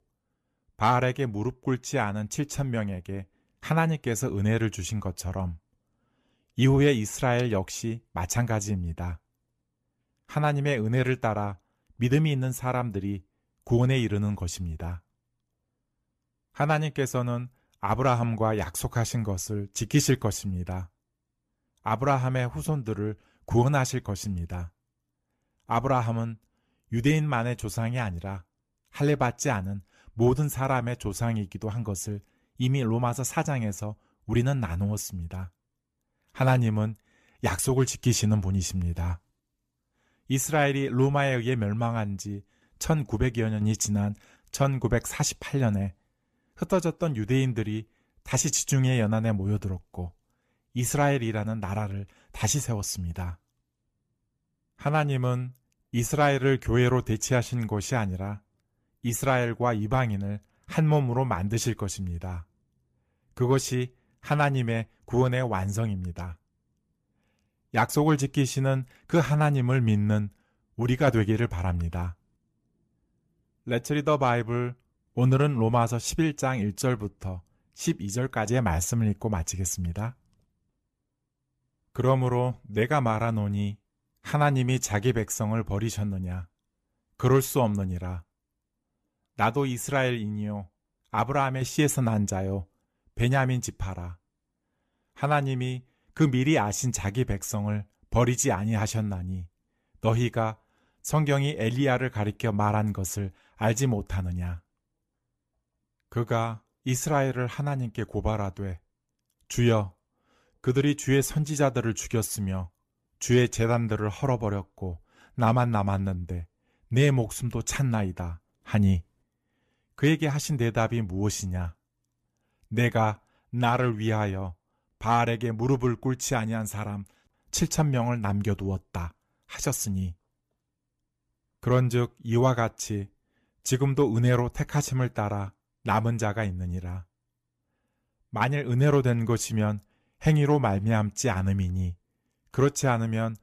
바알에게 무릎 꿇지 않은 7천명에게 하나님께서 은혜를 주신 것처럼 이후의 이스라엘 역시 마찬가지입니다. 하나님의 은혜를 따라 믿음이 있는 사람들이 구원에 이르는 것입니다. 하나님께서는 아브라함과 약속하신 것을 지키실 것입니다. 아브라함의 후손들을 구원하실 것입니다. 아브라함은 유대인만의 조상이 아니라 할례 받지 않은 모든 사람의 조상이기도 한 것을 이미 로마서 사장에서 우리는 나누었습니다. 하나님은 약속을 지키시는 분이십니다. 이스라엘이 로마에 의해 멸망한 지 1900여년이 지난 1948년에 흩어졌던 유대인들이 다시 지중해 연안에 모여들었고, 이스라엘이라는 나라를 다시 세웠습니다. 하나님은 이스라엘을 교회로 대치하신 것이 아니라 이스라엘과 이방인을 한 몸으로 만드실 것입니다. 그것이 하나님의 구원의 완성입니다. 약속을 지키시는 그 하나님을 믿는 우리가 되기를 바랍니다. 레츠 리더 바이블 오늘은 로마서 11장 1절부터 12절까지의 말씀을 읽고 마치겠습니다. 그러므로 내가 말하노니 하나님이 자기 백성을 버리셨느냐? 그럴 수 없느니라. 나도 이스라엘인이요 아브라함의 시에서 난 자요 베냐민 집하라. 하나님이 그 미리 아신 자기 백성을 버리지 아니하셨나니 너희가 성경이 엘리야를 가리켜 말한 것을 알지 못하느냐.그가 이스라엘을 하나님께 고발하되 주여 그들이 주의 선지자들을 죽였으며 주의 재단들을 헐어버렸고 나만 남았는데 내 목숨도 찬 나이다.하니 그에게 하신 대답이 무엇이냐?내가 나를 위하여 바알에게 무릎을 꿇지 아니한 사람 7천 명을 남겨두었다. 하셨으니. 그런즉 이와 같이 지금도 은혜로 택하심을 따라 남은 자가 있느니라. 만일 은혜로 된 것이면 행위로 말미암지 않음이니 그렇지 않으면